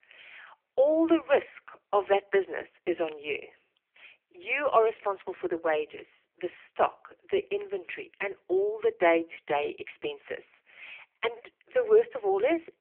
All the risk of that business is on you. You are responsible for the wages, the stock, the inventory, and all the day to day expenses. And the worst of all is